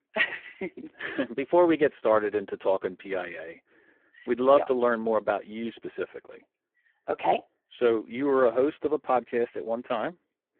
before we get started into talking PIA, we'd love yep. to learn more about you specifically. Okay. So, you were a host of a podcast at one time?